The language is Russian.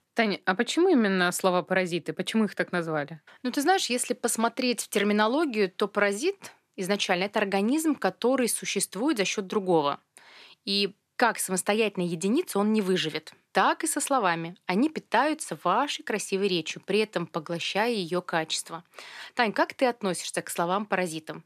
Таня, а почему именно слова паразиты? Почему их так назвали? Ну, ты знаешь, если посмотреть в терминологию, то паразит изначально это организм, который существует за счет другого. И как самостоятельно единица, он не выживет. Так и со словами. Они питаются вашей красивой речью, при этом поглощая ее качество. Тань, как ты относишься к словам паразитам?